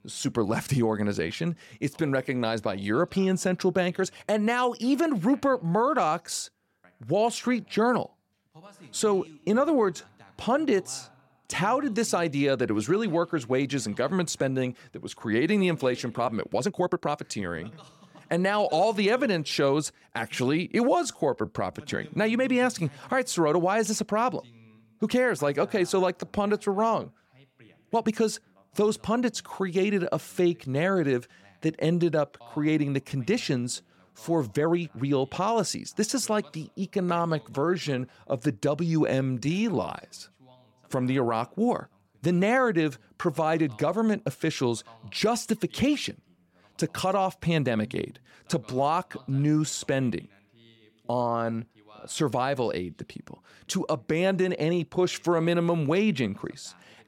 super lefty organization it's been recognized by european central bankers and now even rupert murdoch's wall street journal so in other words pundits how did this idea that it was really workers' wages and government spending that was creating the inflation problem, it wasn't corporate profiteering, and now all the evidence shows actually it was corporate profiteering? Now you may be asking, all right, Sirota, why is this a problem? Who cares? Like, okay, so like the pundits were wrong. Well, because those pundits created a fake narrative that ended up creating the conditions for very real policies. This is like the economic version of the WMD lies from the Iraq war the narrative provided government officials justification to cut off pandemic aid to block new spending on survival aid to people to abandon any push for a minimum wage increase